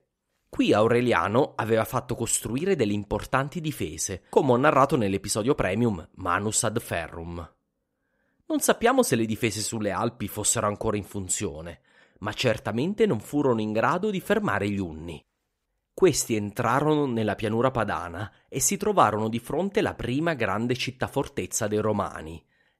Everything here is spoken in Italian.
Qui Aureliano aveva fatto costruire delle importanti difese, come ho narrato nell'episodio premium Manus ad Ferrum. Non sappiamo se le difese sulle Alpi fossero ancora in funzione ma certamente non furono in grado di fermare gli unni. Questi entrarono nella pianura padana e si trovarono di fronte la prima grande città fortezza dei romani,